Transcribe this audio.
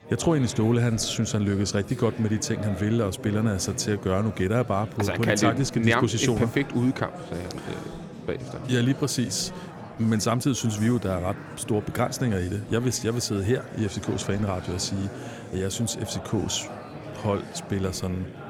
Jeg tror egentlig, at Han synes, han lykkedes rigtig godt med de ting, han ville, og spillerne er så til at gøre. Nu gætter jeg bare altså, på, den det var en perfekt udkamp, sagde han øh, bagefter. Ja, lige præcis. Men samtidig synes vi jo, at der er ret store begrænsninger i det. Jeg vil, jeg vil sidde her i FCK's fanradio og sige, at jeg synes, at FCK's hold spiller sådan